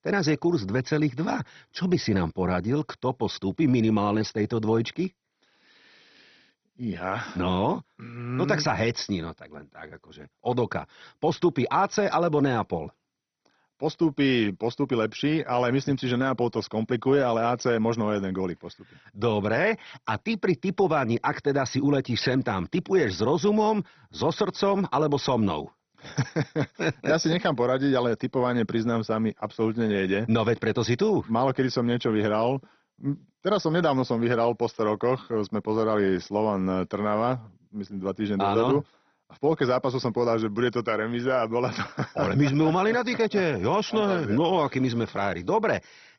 teraz je kurz 2,2. Čo by si nám poradil, kto postúpi minimálne z tejto dvojčky? Ja. No, mm. no tak sa hecni, no tak len tak, akože od oka. Postúpi AC alebo Neapol? Postupy, postupy lepší, ale myslím si, že Neapol to skomplikuje, ale AC je možno o jeden gólik postupy. Dobre, a ty pri typovaní, ak teda si uletíš sem tam, typuješ s rozumom, so srdcom alebo so mnou? ja si nechám poradiť, ale typovanie, priznám sa mi absolútne nejde. No veď preto si tu. Málo kedy som niečo vyhral. Teraz som nedávno som vyhral, po 100 rokoch sme pozerali Slovan Trnava, myslím dva týždne dozadu. A v polke zápasu som povedal, že bude to tá remiza a bola to... Ale my sme ju mali na tikete, jasné. No, aký my sme frajeri. Dobre,